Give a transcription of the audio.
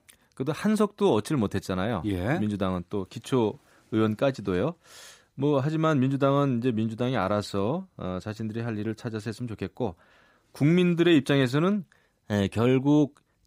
그래도 한 석도 얻질 못했잖아요. 예. 민주당은 또 기초 의원까지도요. 뭐 하지만 민주당은 이제 민주당이 알아서 어, 자신들이 할 일을 찾아서 했으면 좋겠고 국민들의 입장에서는 에, 결국